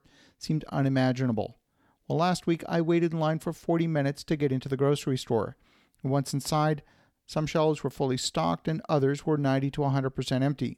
seemed unimaginable. Well, last week I waited in line for 40 minutes to get into the grocery store. Once inside, some shelves were fully stocked and others were 90 to 100% empty.